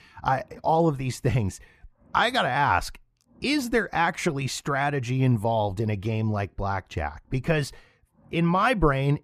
I, all of these things. I gotta ask, is there actually strategy involved in a game like Blackjack? Because in my brain,